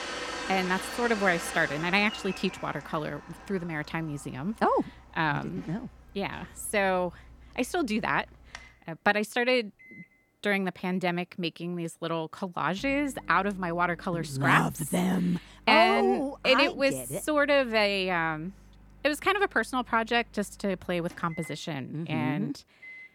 and that's sort of where I started and I actually teach watercolor through the Maritime Museum. Oh. Um I didn't know. Yeah. So I still do that. But I started during the pandemic making these little collages out of my watercolor Love scraps. Love them. And, oh, And I it was get it. sort of a um, it was kind of a personal project, just to play with composition, mm-hmm. and